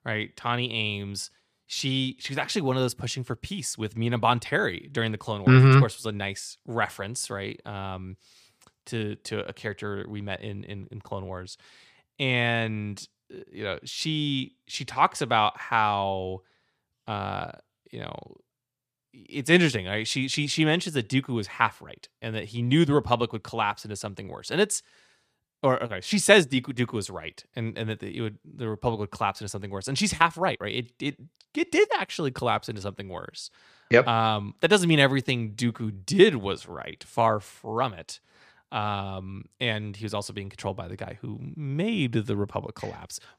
right, Tawny Ames. She she was actually one of those pushing for peace with Mina Bonteri during the Clone Wars, mm-hmm. which of course was a nice reference, right? Um to, to a character we met in, in in Clone Wars. And, you know, she she talks about how uh you know it's interesting, right? She she she mentions that Dooku was half right and that he knew the Republic would collapse into something worse. And it's or okay, she says Dooku, Dooku was right, and and that the, it would the Republic would collapse into something worse. And she's half right, right? It, it it did actually collapse into something worse. Yep. Um. That doesn't mean everything Dooku did was right. Far from it. Um. And he was also being controlled by the guy who made the Republic collapse.